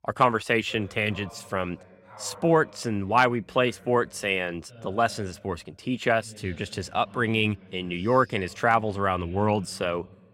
our conversation, Tangents from Sports and why we play sports, and the lessons that sports can teach us, to just his upbringing in New York and his travels around the world. So,